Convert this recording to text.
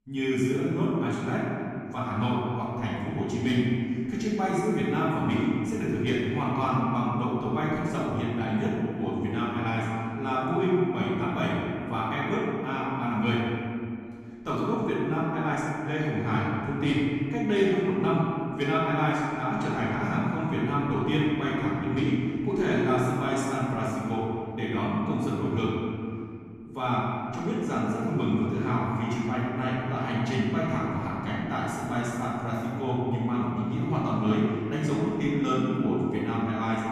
như giữa Los Angeles và Hà Nội hoặc thành phố Hồ Chí Minh. Các chuyến bay giữa Việt Nam và Mỹ sẽ được thực hiện hoàn toàn bằng đội tàu bay thân rộng hiện đại nhất của Vietnam Airlines là Boeing 787 và Airbus A350. Tổng giám đốc Việt Nam Airlines Lê Hồng Hải thông tin cách đây hơn một năm Vietnam Airlines đã trở thành hãng hàng không Việt Nam đầu tiên bay thẳng đến Mỹ, cụ thể là sân bay San Francisco để đón công dân hồi hương. Và cho biết rằng rất vui mừng và tự hào khi chuyến bay hôm nay cũng là hành trình bay thẳng và hạ cánh tại sân bay San Francisco nhưng mang một ý nghĩa hoàn toàn mới, đánh dấu bước tiến lớn của Vietnam Airlines